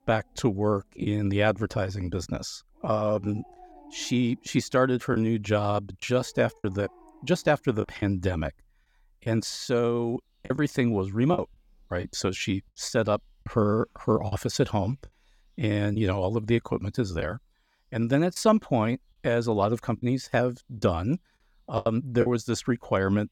back to work in the advertising business. Um she she started her new job just after the just after the pandemic. And so everything was remote, right? So she set up her, her office at home. and you know, all of the equipment is there. And then at some point, as a lot of companies have done, um, there was this requirement